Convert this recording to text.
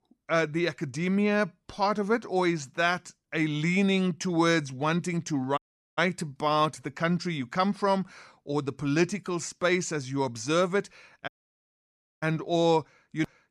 the academia, part of it, or is that a leaning towards wanting to write about the country you come from, or the political space as you observe it, and or, you know,